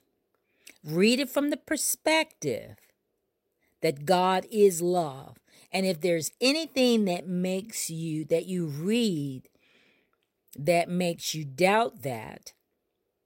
read it from the perspective that God is love. And if there's anything that makes you that you read that makes you doubt that,